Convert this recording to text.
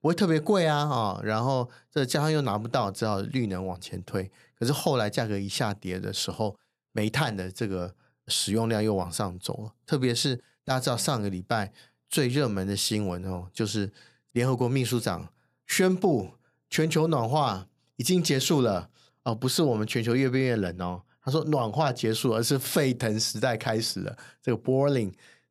不会特别贵啊，啊，然后这加上又拿不到，只好绿能往前推。可是后来价格一下跌的时候，煤炭的这个使用量又往上走了。特别是大家知道上个礼拜最热门的新闻哦，就是联合国秘书长宣布全球暖化已经结束了，哦，不是我们全球越变越冷哦，他说暖化结束，而是沸腾时代开始了，这个 b o l i n g